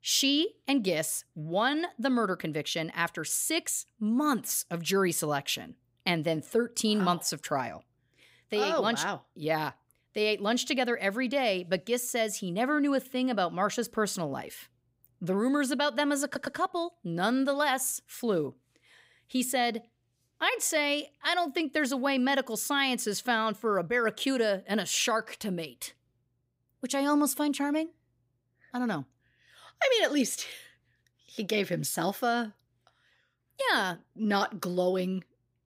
She and Giss won the murder conviction after six months of jury selection and then 13 wow. months of trial. They oh, ate lunch wow. yeah, they ate lunch together every day, but Giss says he never knew a thing about Marcia's personal life. The rumors about them as a couple nonetheless flew. He said, "I'd say I don't think there's a way medical science is found for a barracuda and a shark to mate, which I almost find charming. I don't know. I mean, at least he gave himself a, yeah, not glowing,